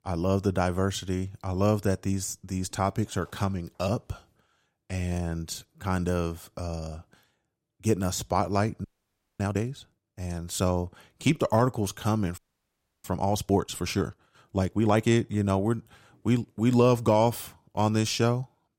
I love the diversity. I love that these these topics are coming up and kind of uh, getting a spotlight nowadays. And so, keep the articles coming from all sports for sure. Like we like it, you know. we we we love golf on this show,